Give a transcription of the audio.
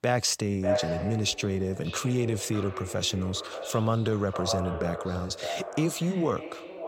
backstage and administrative and creative theater professionals from underrepresented backgrounds. If you work